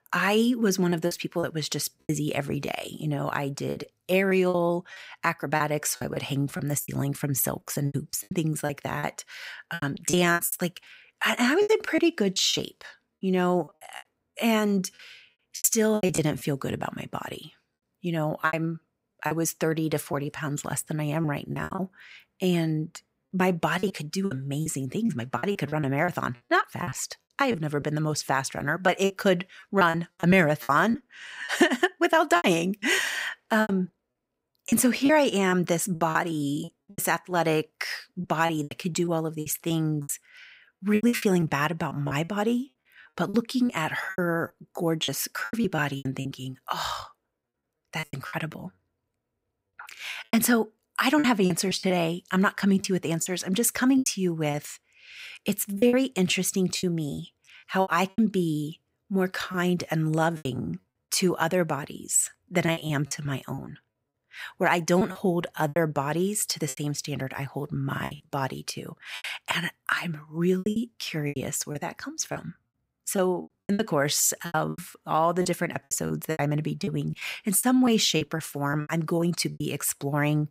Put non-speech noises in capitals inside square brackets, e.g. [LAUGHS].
I was one of those people that was just busy every day. You know, I did aerial acrobatics, so I would hang from the ceiling from silks and hoops and things like that. Um dance, like I, I was in pretty good shape. You know, and still i didn't feel good about my body you know i'm i was 30 to 40 pounds less than i am right now and my body could do amazing things my body could run a marathon not fast i've never been the most fast runner but it could run a marathon [LAUGHS] without dying um, and so here i am this body this athletic body that could do all of these things really feeling bad about my body but looking at her gorgeous curvy body and thinking, oh, that's incredible. And so I don't have answers today. I'm not coming to you with answers. I'm just coming to you with it's very interesting to me how I can be more kind and loving to other bodies than I am to my own, where I don't hold other bodies to the same standard I hold my body to. And I'm really curious where that comes from. So in the course of all the different episodes that I'm going to be doing in some way shape or form I'm going to be exploring